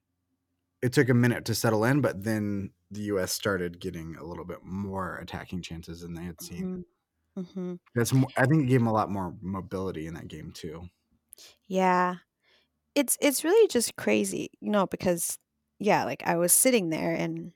it took a minute to settle in. But then the US started getting a little bit more attacking chances than they had mm-hmm. seen. Mm-hmm. That's more, I think it gave them a lot more mobility in that game, too. Yeah it's it's really just crazy you know because yeah like i was sitting there and